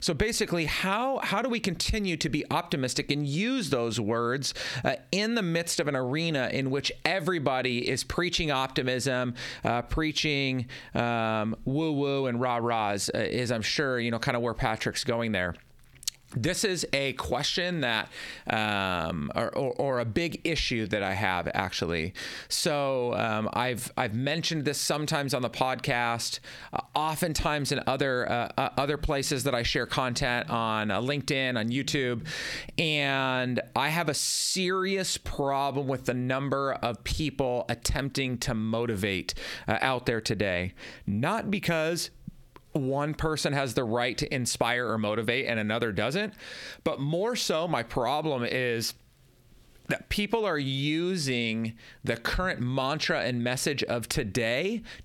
So basically, how how do we continue to be optimistic and use those words uh, in the midst of an arena in which everybody is preaching optimism, uh, preaching um, woo woo and rah rahs? Is I'm sure you know kind of where Patrick's going there. This is a question that, um, or, or or a big issue that I have actually. So um, I've I've mentioned this sometimes on the podcast oftentimes in other uh, other places that I share content on uh, LinkedIn on YouTube and I have a serious problem with the number of people attempting to motivate uh, out there today not because one person has the right to inspire or motivate and another doesn't, but more so, my problem is that people are using, the current mantra and message of today